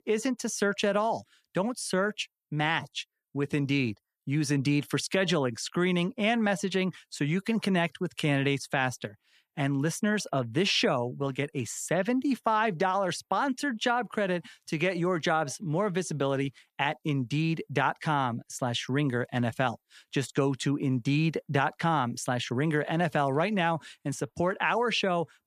isn't to search at all. Don't search match with Indeed. Use Indeed for scheduling, screening, and messaging so you can connect with candidates faster. And listeners of this show will get a $75 sponsored job credit to get your jobs more visibility at Indeed.com slash Ringer NFL. Just go to Indeed.com slash Ringer NFL right now and support our show